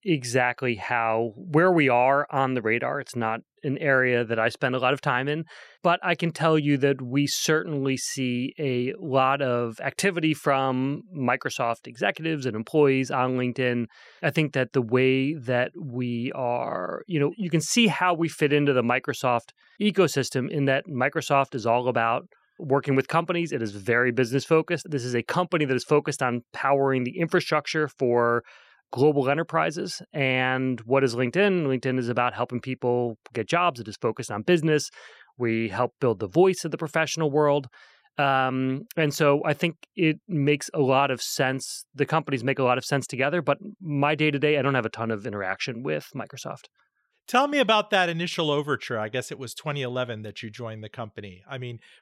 exactly how, where we are on the radar. It's not an area that I spend a lot of time in, but I can tell you that we certainly see a lot of activity from Microsoft executives and employees on LinkedIn. I think that the way that we are, you know, you can see how we fit into the Microsoft ecosystem in that Microsoft is all about. Working with companies, it is very business focused. This is a company that is focused on powering the infrastructure for global enterprises. And what is LinkedIn? LinkedIn is about helping people get jobs, it is focused on business. We help build the voice of the professional world. Um, and so I think it makes a lot of sense. The companies make a lot of sense together, but my day to day, I don't have a ton of interaction with Microsoft. Tell me about that initial overture. I guess it was 2011 that you joined the company. I mean,